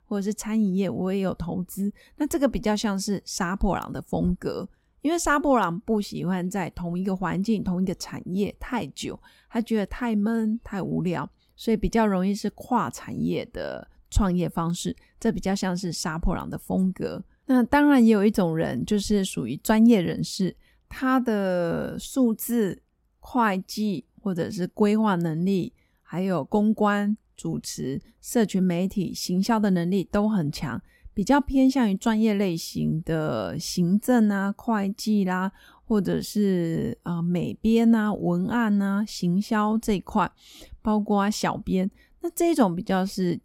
或者是餐饮业，我也有投资。那这个比较像是杀破狼的风格，因为杀破狼不喜欢在同一个环境、同一个产业太久，他觉得太闷、太无聊，所以比较容易是跨产业的创业方式。这比较像是杀破狼的风格。那当然也有一种人，就是属于专业人士，他的数字、会计或者是规划能力，还有公关、主持、社群媒体、行销的能力都很强，比较偏向于专业类型的行政啊、会计啦、啊，或者是啊、呃、美编啊、文案啊、行销这一块，包括啊小编。这种比较是